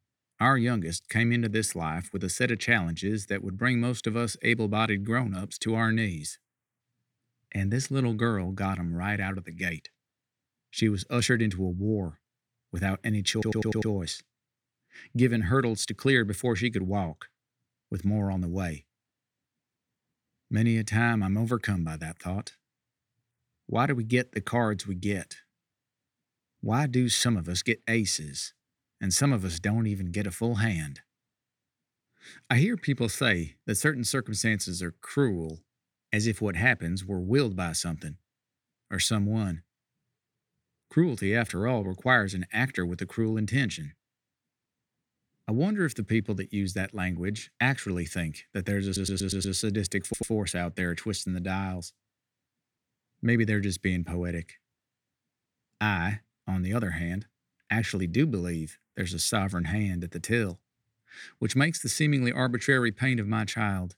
our youngest came into this life with a set of challenges that would bring most of us able bodied grown ups to our knees. And this little girl got him right out of the gate. She was ushered into a war without any choice, given hurdles to clear before she could walk, with more on the way. Many a time I'm overcome by that thought. Why do we get the cards we get? Why do some of us get aces and some of us don't even get a full hand? I hear people say that certain circumstances are cruel. As if what happens were willed by something or someone. Cruelty, after all, requires an actor with a cruel intention. I wonder if the people that use that language actually think that there's a sadistic force out there twisting the dials. Maybe they're just being poetic. I, on the other hand, actually do believe there's a sovereign hand at the till, which makes the seemingly arbitrary pain of my child